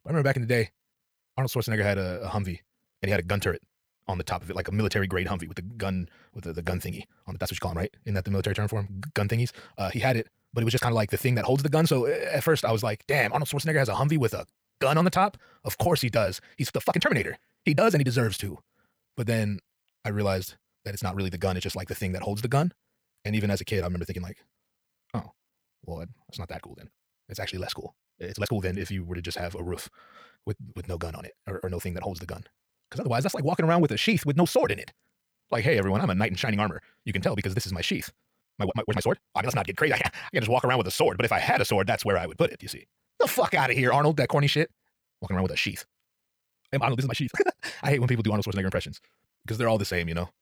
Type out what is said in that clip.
but I remember back in the day, Arnold Schwarzenegger had a, a Humvee. And he had a gun turret on the top of it, like a military-grade Humvee with the gun, with the, the gun thingy on the. That's what you call him, right? Isn't that the military term for him? Gun thingies. Uh, he had it, but it was just kind of like the thing that holds the gun. So at first, I was like, "Damn, Arnold Schwarzenegger has a Humvee with a gun on the top." Of course he does. He's the fucking Terminator. He does, and he deserves to. But then. I realized that it's not really the gun, it's just like the thing that holds the gun. And even as a kid I remember thinking like, oh well it's not that cool then. It's actually less cool. It's less cool than if you were to just have a roof with with no gun on it, or, or no thing that holds the gun. Cause otherwise that's like walking around with a sheath with no sword in it. Like, hey, everyone, I'm a knight in shining armor. You can tell because this is my sheath. My what? My, where's my sword? Oh, I mean, let's not get crazy. I can't, I can't just walk around with a sword. But if I had a sword, that's where I would put it, you see. The fuck out of here, Arnold, that corny shit. Walking around with a sheath. I am Arnold. This is my sheath. I hate when people do Arnold Schwarzenegger impressions because they're all the same, you know?